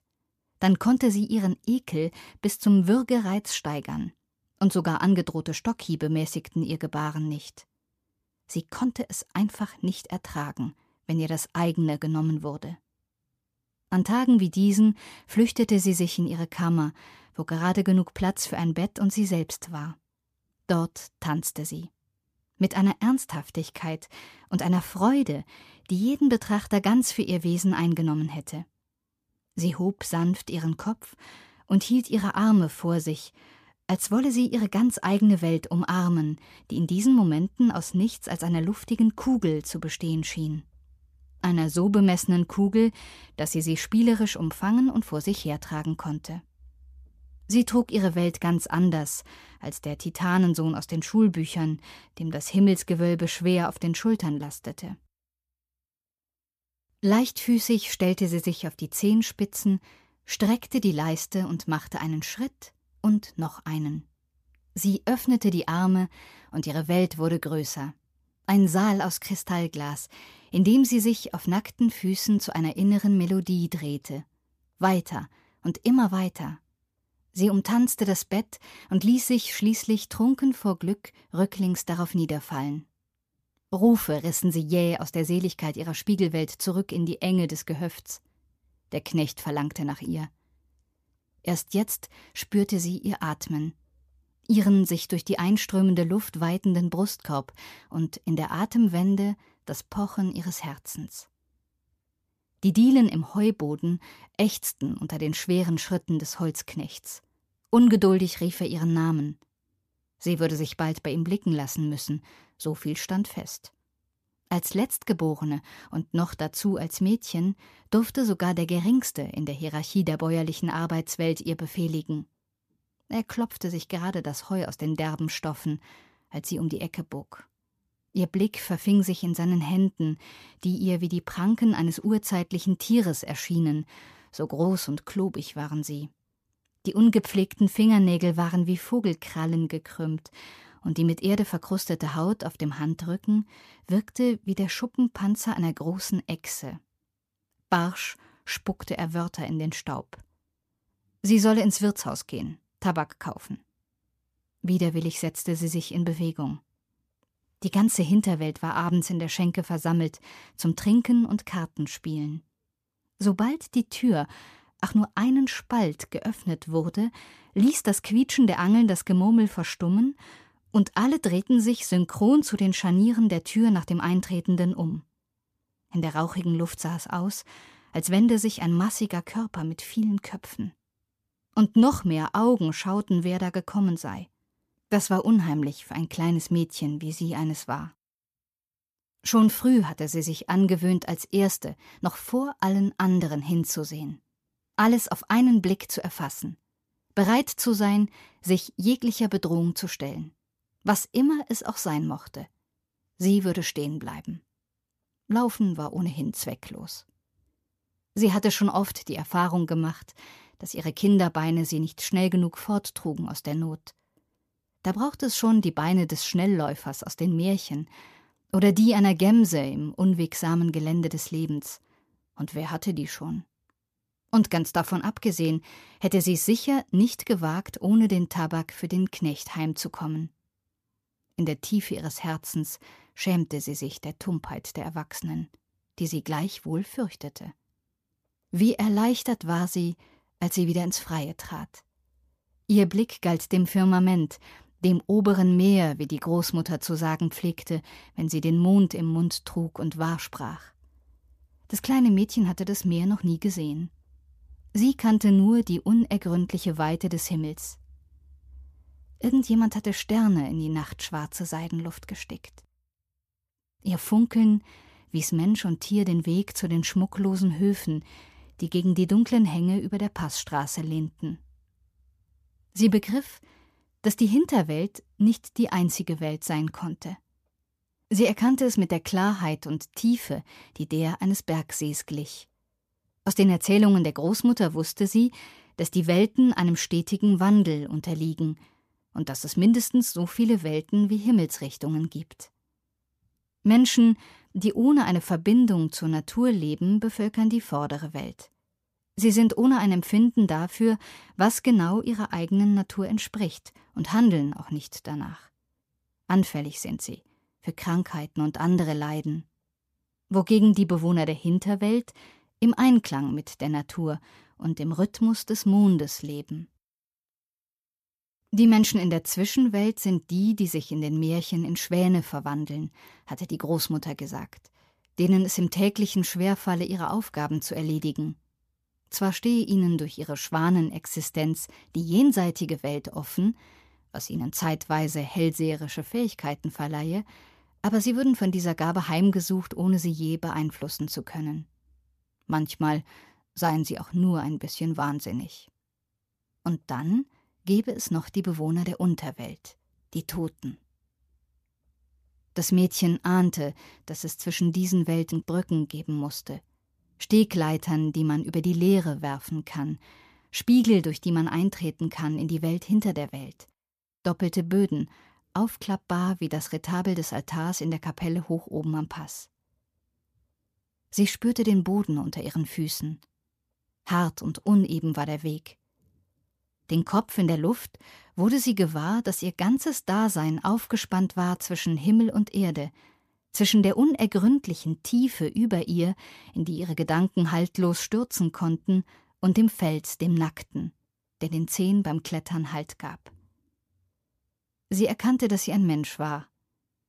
Dann konnte sie ihren Ekel bis zum Würgereiz steigern, und sogar angedrohte Stockhiebe mäßigten ihr Gebaren nicht sie konnte es einfach nicht ertragen, wenn ihr das eigene genommen wurde. An Tagen wie diesen flüchtete sie sich in ihre Kammer, wo gerade genug Platz für ein Bett und sie selbst war. Dort tanzte sie, mit einer Ernsthaftigkeit und einer Freude, die jeden Betrachter ganz für ihr Wesen eingenommen hätte. Sie hob sanft ihren Kopf und hielt ihre Arme vor sich, als wolle sie ihre ganz eigene Welt umarmen, die in diesen Momenten aus nichts als einer luftigen Kugel zu bestehen schien. Einer so bemessenen Kugel, dass sie sie spielerisch umfangen und vor sich hertragen konnte. Sie trug ihre Welt ganz anders als der Titanensohn aus den Schulbüchern, dem das Himmelsgewölbe schwer auf den Schultern lastete. Leichtfüßig stellte sie sich auf die Zehenspitzen, streckte die Leiste und machte einen Schritt, und noch einen. Sie öffnete die Arme, und ihre Welt wurde größer. Ein Saal aus Kristallglas, in dem sie sich auf nackten Füßen zu einer inneren Melodie drehte. Weiter und immer weiter. Sie umtanzte das Bett und ließ sich schließlich trunken vor Glück rücklings darauf niederfallen. Rufe rissen sie jäh aus der Seligkeit ihrer Spiegelwelt zurück in die Enge des Gehöfts. Der Knecht verlangte nach ihr. Erst jetzt spürte sie ihr Atmen, ihren sich durch die einströmende Luft weitenden Brustkorb und in der Atemwende das Pochen ihres Herzens. Die Dielen im Heuboden ächzten unter den schweren Schritten des Holzknechts. Ungeduldig rief er ihren Namen. Sie würde sich bald bei ihm blicken lassen müssen, so viel stand fest. Als Letztgeborene und noch dazu als Mädchen durfte sogar der Geringste in der Hierarchie der bäuerlichen Arbeitswelt ihr befehligen. Er klopfte sich gerade das Heu aus den derben Stoffen, als sie um die Ecke bog. Ihr Blick verfing sich in seinen Händen, die ihr wie die Pranken eines urzeitlichen Tieres erschienen, so groß und klobig waren sie. Die ungepflegten Fingernägel waren wie Vogelkrallen gekrümmt. Und die mit Erde verkrustete Haut auf dem Handrücken wirkte wie der Schuppenpanzer einer großen Echse. Barsch spuckte er Wörter in den Staub. Sie solle ins Wirtshaus gehen, Tabak kaufen. Widerwillig setzte sie sich in Bewegung. Die ganze Hinterwelt war abends in der Schenke versammelt, zum Trinken und Kartenspielen. Sobald die Tür, ach nur einen Spalt, geöffnet wurde, ließ das Quietschen der Angeln das Gemurmel verstummen und alle drehten sich synchron zu den Scharnieren der Tür nach dem Eintretenden um. In der rauchigen Luft sah es aus, als wende sich ein massiger Körper mit vielen Köpfen. Und noch mehr Augen schauten, wer da gekommen sei. Das war unheimlich für ein kleines Mädchen, wie sie eines war. Schon früh hatte sie sich angewöhnt, als Erste, noch vor allen anderen hinzusehen, alles auf einen Blick zu erfassen, bereit zu sein, sich jeglicher Bedrohung zu stellen. Was immer es auch sein mochte, sie würde stehen bleiben. Laufen war ohnehin zwecklos. Sie hatte schon oft die Erfahrung gemacht, dass ihre Kinderbeine sie nicht schnell genug forttrugen aus der Not. Da brauchte es schon die Beine des Schnellläufers aus den Märchen oder die einer Gemse im unwegsamen Gelände des Lebens. Und wer hatte die schon? Und ganz davon abgesehen, hätte sie sicher nicht gewagt, ohne den Tabak für den Knecht heimzukommen. In der Tiefe ihres Herzens schämte sie sich der Tumpheit der Erwachsenen, die sie gleichwohl fürchtete. Wie erleichtert war sie, als sie wieder ins Freie trat. Ihr Blick galt dem Firmament, dem oberen Meer, wie die Großmutter zu sagen pflegte, wenn sie den Mond im Mund trug und wahr sprach. Das kleine Mädchen hatte das Meer noch nie gesehen. Sie kannte nur die unergründliche Weite des Himmels, Irgendjemand hatte Sterne in die nachtschwarze Seidenluft gestickt. Ihr Funkeln wies Mensch und Tier den Weg zu den schmucklosen Höfen, die gegen die dunklen Hänge über der Passstraße lehnten. Sie begriff, dass die Hinterwelt nicht die einzige Welt sein konnte. Sie erkannte es mit der Klarheit und Tiefe, die der eines Bergsees glich. Aus den Erzählungen der Großmutter wusste sie, dass die Welten einem stetigen Wandel unterliegen, und dass es mindestens so viele Welten wie Himmelsrichtungen gibt. Menschen, die ohne eine Verbindung zur Natur leben, bevölkern die vordere Welt. Sie sind ohne ein Empfinden dafür, was genau ihrer eigenen Natur entspricht, und handeln auch nicht danach. Anfällig sind sie für Krankheiten und andere Leiden, wogegen die Bewohner der Hinterwelt im Einklang mit der Natur und dem Rhythmus des Mondes leben. Die Menschen in der Zwischenwelt sind die, die sich in den Märchen in Schwäne verwandeln, hatte die Großmutter gesagt, denen es im täglichen Schwerfalle ihre Aufgaben zu erledigen. Zwar stehe ihnen durch ihre Schwanenexistenz die jenseitige Welt offen, was ihnen zeitweise hellseherische Fähigkeiten verleihe, aber sie würden von dieser Gabe heimgesucht, ohne sie je beeinflussen zu können. Manchmal seien sie auch nur ein bisschen wahnsinnig. Und dann? gebe es noch die Bewohner der Unterwelt, die Toten. Das Mädchen ahnte, dass es zwischen diesen Welten Brücken geben musste, Stegleitern, die man über die Leere werfen kann, Spiegel, durch die man eintreten kann in die Welt hinter der Welt, doppelte Böden, aufklappbar wie das Retabel des Altars in der Kapelle hoch oben am Pass. Sie spürte den Boden unter ihren Füßen. Hart und uneben war der Weg, den Kopf in der Luft wurde sie gewahr, dass ihr ganzes Dasein aufgespannt war zwischen Himmel und Erde, zwischen der unergründlichen Tiefe über ihr, in die ihre Gedanken haltlos stürzen konnten, und dem Fels, dem Nackten, der den Zehen beim Klettern Halt gab. Sie erkannte, dass sie ein Mensch war,